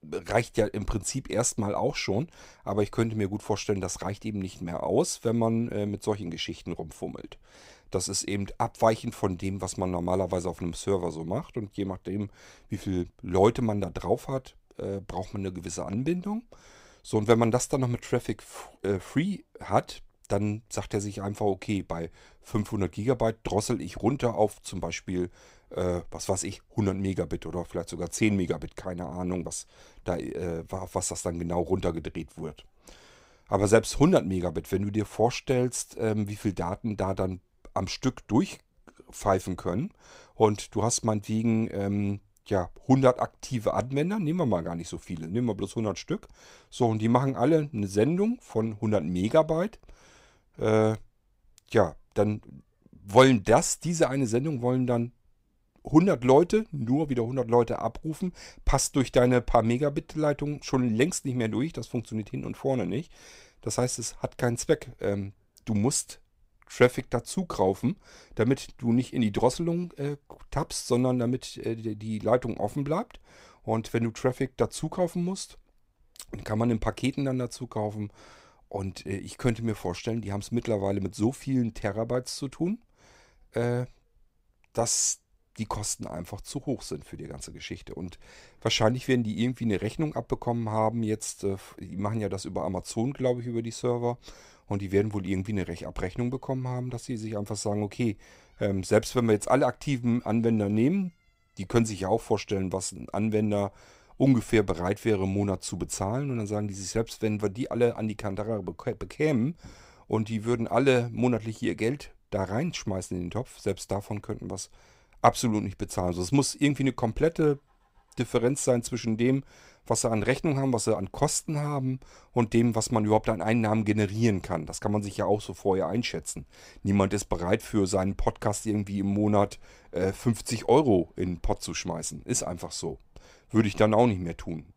reicht ja im Prinzip erstmal auch schon, aber ich könnte mir gut vorstellen, das reicht eben nicht mehr aus, wenn man äh, mit solchen Geschichten rumfummelt. Das ist eben abweichend von dem, was man normalerweise auf einem Server so macht. Und je nachdem, wie viele Leute man da drauf hat, braucht man eine gewisse Anbindung. So, und wenn man das dann noch mit Traffic Free hat, dann sagt er sich einfach, okay, bei 500 Gigabyte drossel ich runter auf zum Beispiel, was weiß ich, 100 Megabit oder vielleicht sogar 10 Megabit. Keine Ahnung, was, da, was das dann genau runtergedreht wird. Aber selbst 100 Megabit, wenn du dir vorstellst, wie viel Daten da dann am Stück durchpfeifen können und du hast mal wegen ähm, ja 100 aktive Anwender nehmen wir mal gar nicht so viele nehmen wir bloß 100 Stück so und die machen alle eine Sendung von 100 Megabyte äh, ja dann wollen das diese eine Sendung wollen dann 100 Leute nur wieder 100 Leute abrufen passt durch deine paar Megabit leitung schon längst nicht mehr durch das funktioniert hin und vorne nicht das heißt es hat keinen Zweck ähm, du musst Traffic dazu kaufen, damit du nicht in die Drosselung äh, tappst, sondern damit äh, die Leitung offen bleibt. Und wenn du Traffic dazu kaufen musst, dann kann man den Paketen dann dazu kaufen. Und äh, ich könnte mir vorstellen, die haben es mittlerweile mit so vielen Terabytes zu tun, äh, dass die Kosten einfach zu hoch sind für die ganze Geschichte. Und wahrscheinlich werden die irgendwie eine Rechnung abbekommen haben. Jetzt, die machen ja das über Amazon, glaube ich, über die Server. Und die werden wohl irgendwie eine Rech- Abrechnung bekommen haben, dass sie sich einfach sagen: Okay, selbst wenn wir jetzt alle aktiven Anwender nehmen, die können sich ja auch vorstellen, was ein Anwender ungefähr bereit wäre, im Monat zu bezahlen. Und dann sagen die sich: Selbst wenn wir die alle an die Kandara bekämen und die würden alle monatlich ihr Geld da reinschmeißen in den Topf, selbst davon könnten was. Absolut nicht bezahlen. So also es muss irgendwie eine komplette Differenz sein zwischen dem, was sie an Rechnung haben, was sie an Kosten haben und dem, was man überhaupt an Einnahmen generieren kann. Das kann man sich ja auch so vorher einschätzen. Niemand ist bereit für seinen Podcast irgendwie im Monat äh, 50 Euro in den Pott zu schmeißen. Ist einfach so. Würde ich dann auch nicht mehr tun.